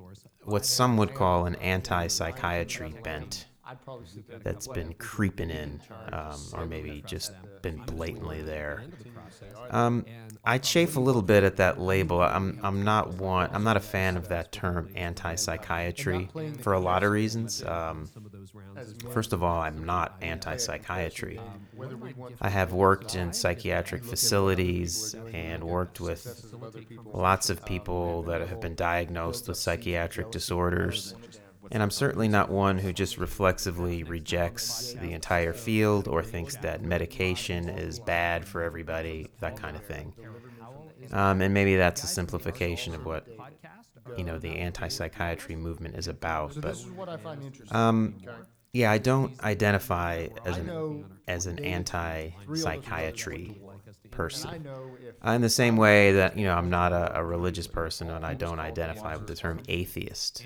what some would call an anti-psychiatry bent that's been creeping in, um, or maybe just been blatantly there. Um, I chafe a little bit at that label. I'm, I'm not want, I'm not a fan of that term anti-psychiatry for a lot of reasons. Um, first of all, I'm not anti-psychiatry i have worked in psychiatric facilities and worked with lots of people that have been diagnosed with psychiatric disorders and i'm certainly not one who just reflexively rejects the entire field or thinks that medication is bad for everybody that kind of thing um, and maybe that's a simplification of what you know the anti-psychiatry movement is about but um, yeah i don't identify as an as an anti-psychiatry person, in the same way that you know I'm not a, a religious person and I don't identify with the term atheist.